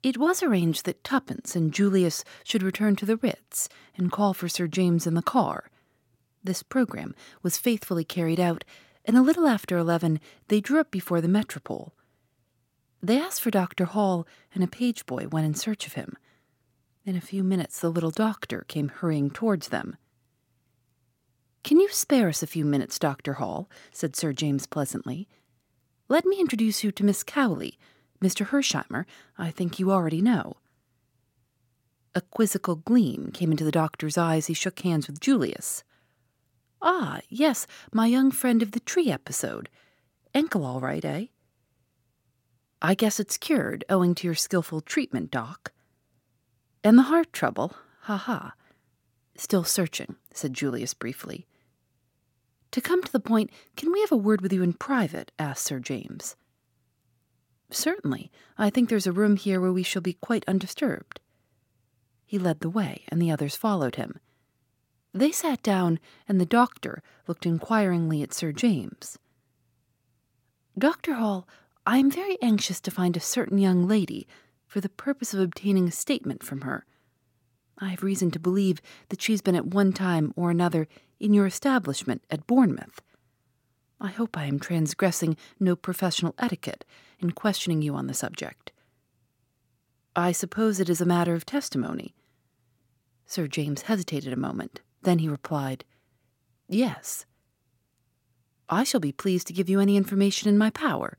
It was arranged that Tuppence and Julius should return to the Ritz and call for Sir james in the car. This program was faithfully carried out, and a little after eleven they drew up before the Metropole. They asked for doctor Hall, and a page boy went in search of him. In a few minutes the little doctor came hurrying towards them. Can you spare us a few minutes, Dr. Hall? said Sir James pleasantly. Let me introduce you to Miss Cowley, Mr Hersheimer, I think you already know. A quizzical gleam came into the doctor's eyes. as he shook hands with Julius. Ah, yes, my young friend of the tree episode. Ankle all right, eh? I guess it's cured, owing to your skillful treatment, doc. And the heart trouble? Ha ha. Still searching, said Julius briefly. To come to the point, can we have a word with you in private? asked Sir James. Certainly. I think there's a room here where we shall be quite undisturbed. He led the way, and the others followed him. They sat down, and the doctor looked inquiringly at Sir James. Dr. Hall, I am very anxious to find a certain young lady for the purpose of obtaining a statement from her. I have reason to believe that she has been at one time or another in your establishment at Bournemouth. I hope I am transgressing no professional etiquette in questioning you on the subject. I suppose it is a matter of testimony. Sir James hesitated a moment then he replied yes i shall be pleased to give you any information in my power